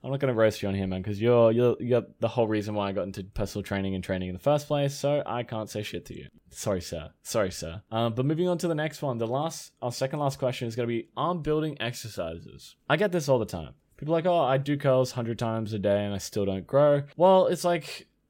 I'm not gonna roast you on here, man, because you're, you're you're the whole reason why I got into personal training and training in the first place, so I can't say shit to you. Sorry, sir. Sorry, sir. Um, uh, but moving on to the next one, the last our second last question is gonna be arm building exercises. I get this all the time. People are like, oh, I do curls hundred times a day and I still don't grow. Well, it's like.